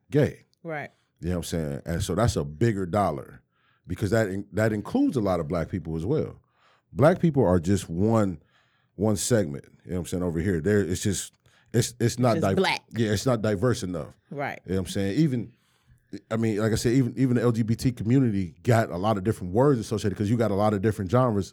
gay. Right. You know what I'm saying? And so that's a bigger dollar because that in, that includes a lot of black people as well. Black people are just one one segment. You know what I'm saying? Over here, there it's just it's it's not diverse. Yeah, it's not diverse enough. Right. You know what I'm saying? Even, I mean, like I said, even even the LGBT community got a lot of different words associated because you got a lot of different genres